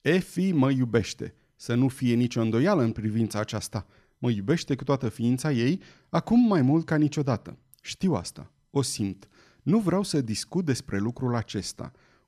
Efi mă iubește. Să nu fie nicio îndoială în privința aceasta. Mă iubește cu toată ființa ei, acum mai mult ca niciodată. Știu asta. O simt. Nu vreau să discut despre lucrul acesta.